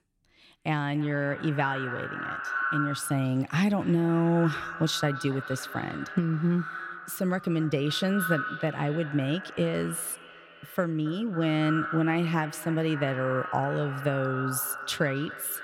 and you're evaluating it, and you're saying i don't know what should I do with this friend mm-hmm. Some recommendations that that I would make is for me when when I have somebody that are all of those traits,